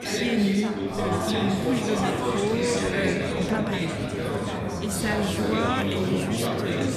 pieds nus euh, sur une bouche de métro euh, en plein Paris. Et sa joie, elle est juste euh,